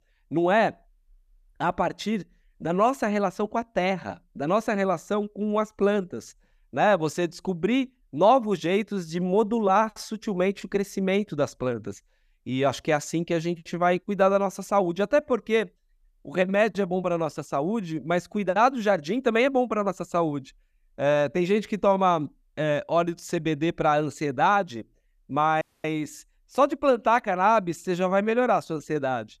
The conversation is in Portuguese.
não é a partir da nossa relação com a terra, da nossa relação com as plantas? Né? Você descobrir novos jeitos de modular sutilmente o crescimento das plantas. E acho que é assim que a gente vai cuidar da nossa saúde. Até porque o remédio é bom para a nossa saúde, mas cuidar do jardim também é bom para a nossa saúde. É, tem gente que toma. É, óleo do CBD para ansiedade, mas só de plantar cannabis, você já vai melhorar a sua ansiedade.